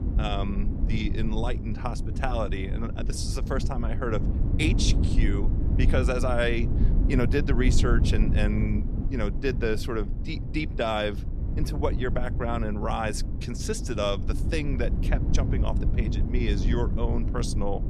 Um the enlightened hospitality, and this is the first time I heard of h q because, as i you know did the research and and you know did the sort of deep deep dive into what your background and rise consisted of. the thing that kept jumping off the page at me is your own personal